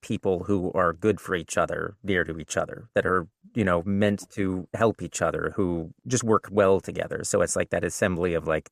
people who are good for each other near to each other, that are you know meant to help each other, who just work well together. So it's like that assembly of like